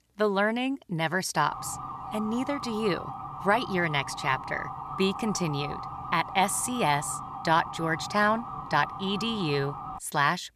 the learning never stops, and neither do you. Write your next chapter. Be continued at scs.georgetown.edu slash